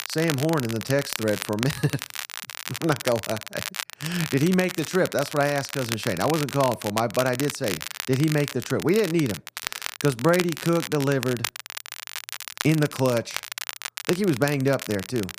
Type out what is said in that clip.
Sam Horn in the text thread for a minute. I'm not going to lie. Did he make the trip? That's what I asked Cousin Shane. I wasn't calling for him, but I did say, did he make the trip? We didn't need him because Brady Cook delivered in the clutch. Think he was banged up there too.